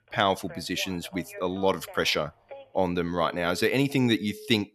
powerful positions with a lot of pressure on them right now is there anything that you think